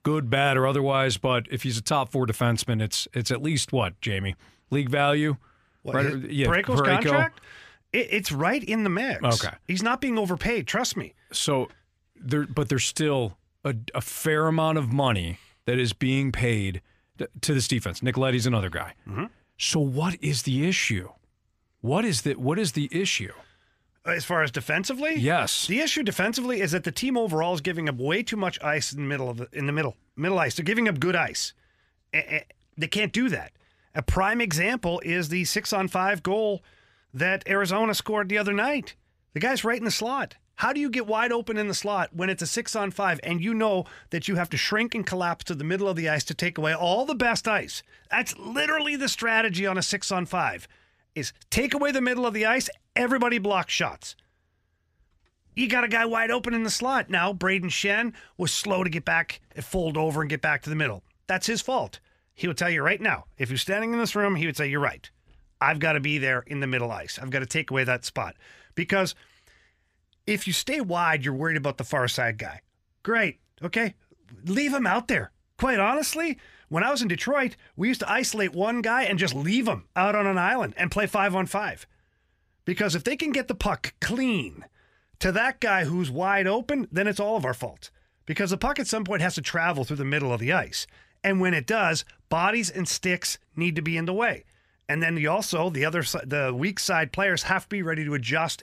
good, bad, or otherwise, but if he's a top four defenseman, it's it's at least what Jamie league value. Well, right is, or, yeah, Pareko. contract? It it's right in the mix. Okay, he's not being overpaid. Trust me. So, there, but there's still a, a fair amount of money. That is being paid to this defense. Nicoletti's another guy. Mm -hmm. So what is the issue? What is that? What is the issue as far as defensively? Yes. The issue defensively is that the team overall is giving up way too much ice in the middle of in the middle middle ice. They're giving up good ice. They can't do that. A prime example is the six on five goal that Arizona scored the other night. The guy's right in the slot. How do you get wide open in the slot when it's a six on five and you know that you have to shrink and collapse to the middle of the ice to take away all the best ice? That's literally the strategy on a six on five is take away the middle of the ice, everybody blocks shots. You got a guy wide open in the slot. Now, Braden Shen was slow to get back, and fold over, and get back to the middle. That's his fault. he would tell you right now, if you're standing in this room, he would say, You're right. I've got to be there in the middle ice. I've got to take away that spot. Because if you stay wide, you're worried about the far side guy. Great. Okay. Leave him out there. Quite honestly, when I was in Detroit, we used to isolate one guy and just leave him out on an island and play five on five. Because if they can get the puck clean to that guy who's wide open, then it's all of our fault. Because the puck at some point has to travel through the middle of the ice. And when it does, bodies and sticks need to be in the way. And then the, also, the other, the weak side players have to be ready to adjust